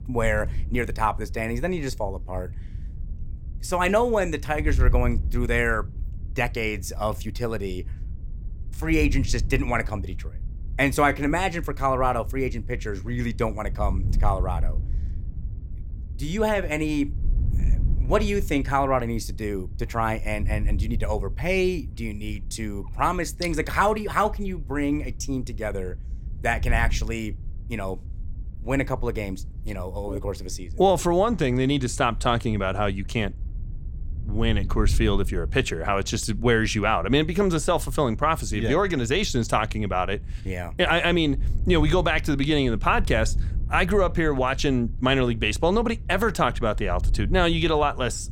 near the top of the standings. Then you just fall apart. So, I know when the Tigers were going through their decades of futility, free agents just didn't want to come to Detroit. And so, I can imagine for Colorado, free agent pitchers really don't want to come to Colorado do you have any what do you think colorado needs to do to try and and, and do you need to overpay do you need to promise things like how do you, how can you bring a team together that can actually you know win a couple of games you know over the course of a season well for one thing they need to stop talking about how you can't win at coors field if you're a pitcher how it just wears you out i mean it becomes a self-fulfilling prophecy yeah. if the organization is talking about it yeah I, I mean you know we go back to the beginning of the podcast I grew up here watching minor league baseball. Nobody ever talked about the altitude. Now, you get a lot less